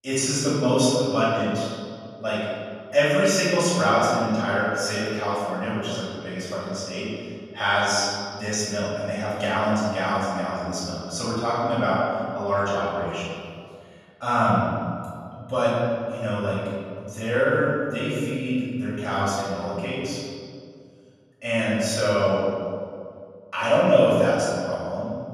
it's is the most abundant like every single sprouts in entire state of California, which is like the biggest fucking state has this milk and they have gallons and gallons and gallons of this milk so we're talking about a large operation um, but you know like they're they feed their cows canola cakes and so i don't know if that's the problem